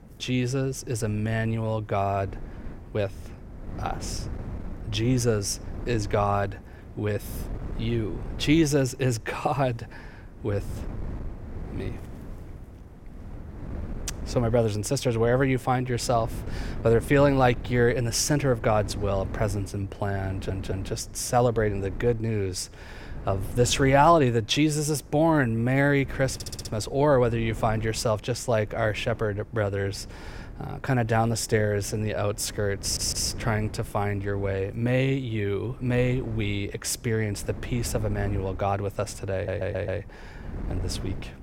Jesus is Emmanuel, God with us. Jesus is God with you. Jesus is God with me. So, my brothers and sisters, wherever you find yourself, whether feeling like you're in the center of God's will, presence, and plan, just celebrating the good news. Of this reality that Jesus is born, Merry Christmas, or whether you find yourself just like our shepherd brothers, uh, kind of down the stairs in the outskirts trying to find your way. May you, may we experience the peace of Emmanuel, God, with us today and this week.